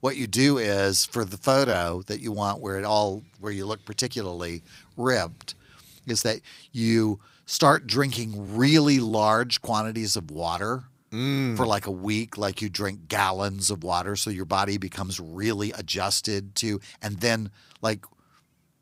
what you do is for the photo that you want, where it all, where you look particularly ripped, is that you start drinking really large quantities of water Mm. for like a week, like you drink gallons of water. So your body becomes really adjusted to, and then like,